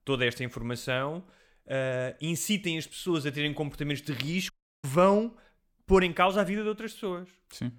toda esta informação, uh, incitem as pessoas a terem comportamentos de risco que vão pôr em causa a vida de outras pessoas. Sim.